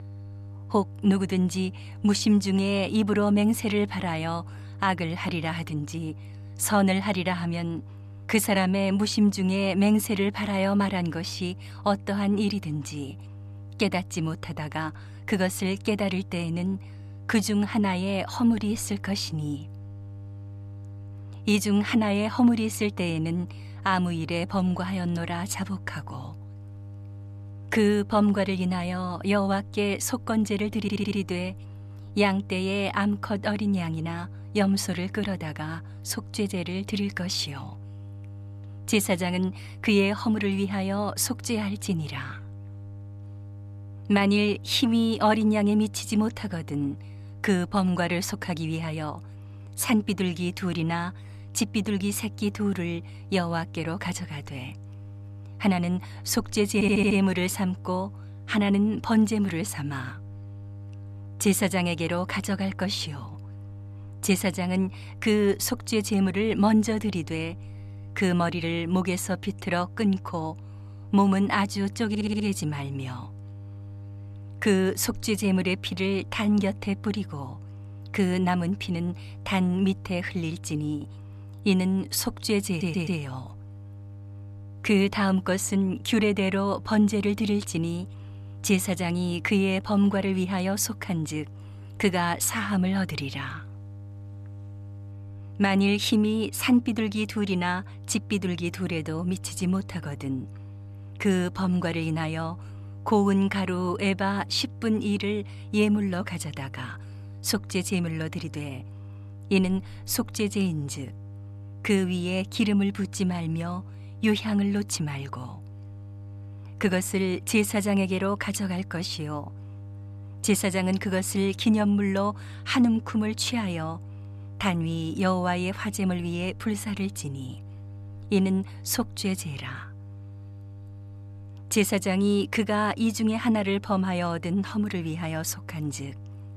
혹 누구든지 무심 중에 입으로 맹세를 바라여 악을 하리라 하든지 선을 하리라 하면 그 사람의 무심 중에 맹세를 바라여 말한 것이 어떠한 일이든지 깨닫지 못하다가 그것을 깨달을 때에는 그중 하나의 허물이 있을 것이니 이중 하나의 허물이 있을 때에는 아무 일에 범과하였노라 자복하고 그 범과를 인하여 여호와께 속건제를 드리되 양 떼에 암컷 어린 양이나 염소를 끌어다가 속죄제를 드릴 것이요 제사장은 그의 허물을 위하여 속죄할지니라 만일 힘이 어린 양에 미치지 못하거든 그 범과를 속하기 위하여 산비둘기 둘이나 집비둘기 새끼 둘을 여와께로 가져가되 하나는 속죄재물을 삼고 하나는 번제물을 삼아 제사장에게로 가져갈 것이요 제사장은 그 속죄재물을 먼저 들이되 그 머리를 목에서 비틀어 끊고 몸은 아주 쪼개지 말며 그 속죄재물의 피를 단곁에 뿌리고 그 남은 피는 단 밑에 흘릴 지니, 이는 속죄제요. 그 다음 것은 규례대로 번제를 드릴 지니, 제사장이 그의 범과를 위하여 속한 즉, 그가 사함을 얻으리라. 만일 힘이 산비둘기 둘이나 집비둘기 둘에도 미치지 못하거든, 그 범과를 인하여 고운 가루 에바 10분 1을 예물로 가져다가, 속죄 제물로 들이되 이는 속죄 제인즉, 그 위에 기름을 붓지 말며 유향을 놓지 말고, 그것을 제사장에게로 가져갈 것이요. 제사장은 그것을 기념물로 한음큼을 취하여 단위 여호와의 화재물 위에 불사를 지니, 이는 속죄 제라. 제사장이 그가 이중에 하나를 범하여 얻은 허물을 위하여 속한즉,